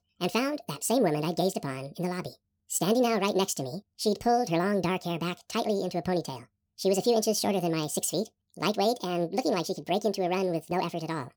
and found that same woman i'd gazed upon in the lobby standing now right next to me She'd pulled her long dark hair back tightly into a ponytail. She was a few inches shorter than my six feet, lightweight, and looking like she could break into a run with no effort at all.